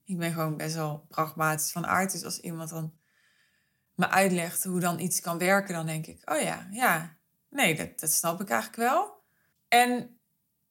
Ik ben gewoon best wel pragmatisch van aard. Dus als iemand dan me uitlegt hoe dan iets kan werken, dan denk ik: oh ja, ja. Nee, dat, dat snap ik eigenlijk wel. En